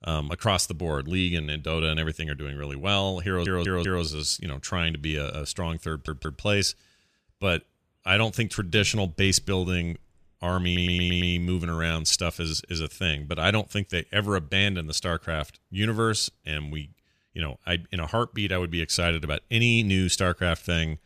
um, across the board league and, and dota and everything are doing really well heroes is you know trying to be a, a strong third place but i don't think traditional base building army moving around stuff is is a thing but i don't think they ever abandoned the starcraft universe and we you know I, in a heartbeat i would be excited about any new starcraft thing